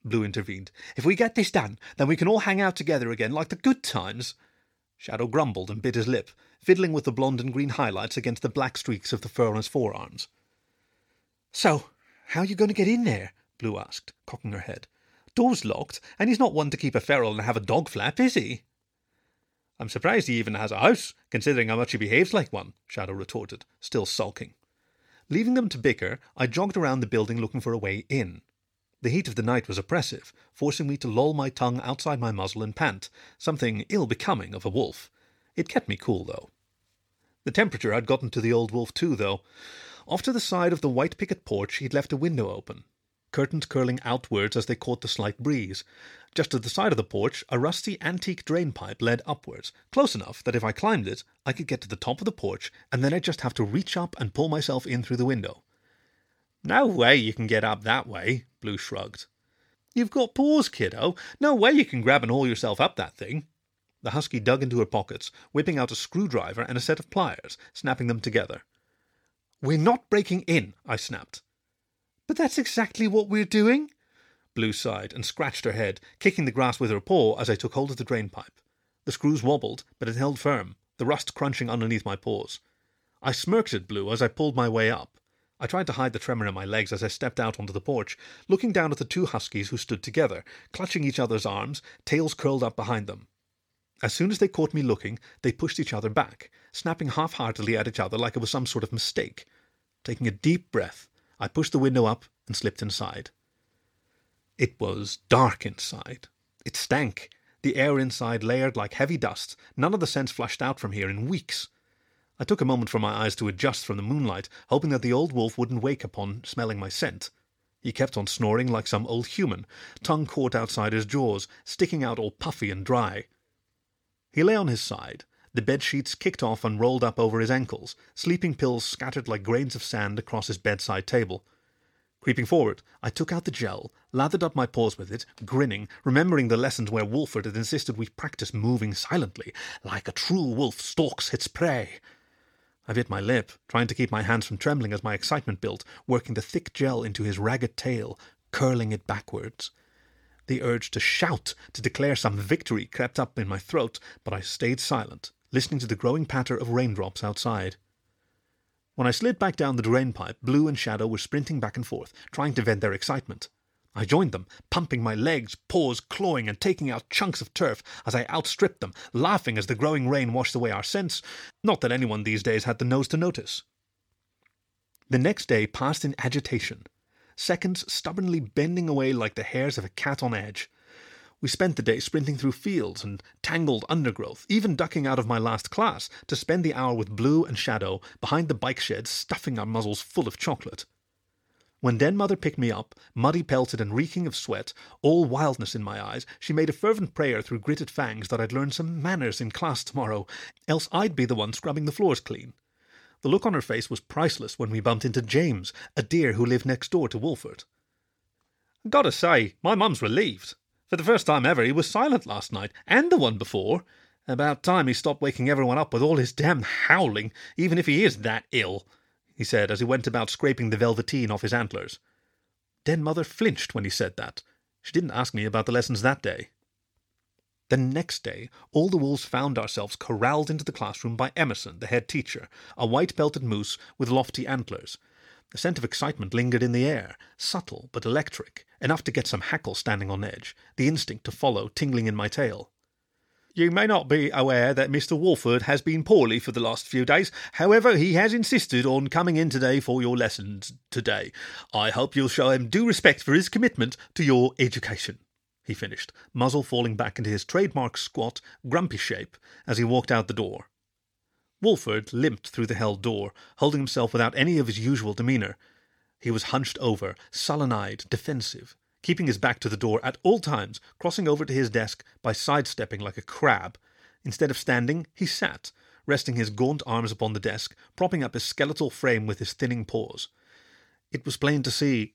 blue intervened. If we get this done, then we can all hang out together again like the good times. Shadow grumbled and bit his lip, fiddling with the blond and green highlights against the black streaks of the fur his forearms. "So, how are you going to get in there?" blue asked, cocking her head. "Door's locked, and he's not one to keep a feral and have a dog flap, is he? I'm surprised he even has a house, considering how much he behaves like one," Shadow retorted, still sulking. Leaving them to bicker, I jogged around the building looking for a way in. The heat of the night was oppressive, forcing me to loll my tongue outside my muzzle and pant, something ill becoming of a wolf. It kept me cool, though. The temperature had gotten to the old wolf, too, though. Off to the side of the white picket porch, he'd left a window open curtains curling outwards as they caught the slight breeze. Just at the side of the porch, a rusty antique drainpipe led upwards, close enough that if I climbed it, I could get to the top of the porch, and then I'd just have to reach up and pull myself in through the window. No way you can get up that way, Blue shrugged. You've got paws, kiddo. No way you can grab and haul yourself up that thing. The husky dug into her pockets, whipping out a screwdriver and a set of pliers, snapping them together. We're not breaking in, I snapped. But that's exactly what we're doing Blue sighed and scratched her head, kicking the grass with her paw as I took hold of the drain pipe. The screws wobbled, but it held firm, the rust crunching underneath my paws. I smirked at Blue as I pulled my way up. I tried to hide the tremor in my legs as I stepped out onto the porch, looking down at the two huskies who stood together, clutching each other's arms, tails curled up behind them. As soon as they caught me looking, they pushed each other back, snapping half heartedly at each other like it was some sort of mistake. Taking a deep breath, I pushed the window up and slipped inside. It was dark inside. It stank. The air inside layered like heavy dust. None of the scents flushed out from here in weeks. I took a moment for my eyes to adjust from the moonlight, hoping that the old wolf wouldn't wake upon smelling my scent. He kept on snoring like some old human, tongue caught outside his jaws, sticking out all puffy and dry. He lay on his side. The bed sheets kicked off and rolled up over his ankles, sleeping pills scattered like grains of sand across his bedside table. Creeping forward, I took out the gel, lathered up my paws with it, grinning, remembering the lessons where Wolford had insisted we practice moving silently, like a true wolf stalks its prey. I bit my lip, trying to keep my hands from trembling as my excitement built, working the thick gel into his ragged tail, curling it backwards. The urge to shout, to declare some victory crept up in my throat, but I stayed silent listening to the growing patter of raindrops outside when i slid back down the drain pipe blue and shadow were sprinting back and forth trying to vent their excitement i joined them pumping my legs paws clawing and taking out chunks of turf as i outstripped them laughing as the growing rain washed away our scents not that anyone these days had the nose to notice the next day passed in agitation seconds stubbornly bending away like the hairs of a cat on edge we spent the day sprinting through fields and tangled undergrowth, even ducking out of my last class to spend the hour with Blue and Shadow behind the bike shed, stuffing our muzzles full of chocolate. When then Mother picked me up, muddy pelted and reeking of sweat, all wildness in my eyes, she made a fervent prayer through gritted fangs that I'd learn some manners in class tomorrow, else I'd be the one scrubbing the floors clean. The look on her face was priceless when we bumped into James, a deer who lived next door to Wolford. Gotta say, my mum's relieved for the first time ever he was silent last night and the one before about time he stopped waking everyone up with all his damn howling even if he is that ill he said as he went about scraping the velveteen off his antlers. then mother flinched when he said that she didn't ask me about the lessons that day the next day all the wolves found ourselves corralled into the classroom by emerson the head teacher a white belted moose with lofty antlers. A scent of excitement lingered in the air, subtle but electric, enough to get some hackle standing on edge, the instinct to follow tingling in my tail. "'You may not be aware that Mr. Walford has been poorly for the last few days. However, he has insisted on coming in today for your lessons today. I hope you'll show him due respect for his commitment to your education.' He finished, muzzle falling back into his trademark squat, grumpy shape, as he walked out the door. Wolford limped through the held door, holding himself without any of his usual demeanour. He was hunched over, sullen eyed, defensive, keeping his back to the door at all times, crossing over to his desk by sidestepping like a crab. Instead of standing, he sat, resting his gaunt arms upon the desk, propping up his skeletal frame with his thinning paws. It was plain to see